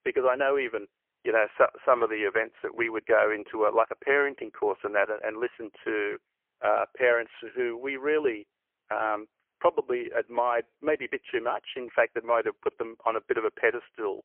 Because I know even, you know, so, some of the events that we would go into, a, like a parenting course and that, and listen to uh, parents who we really um, probably admired maybe a bit too much. In fact, that might have put them on a bit of a pedestal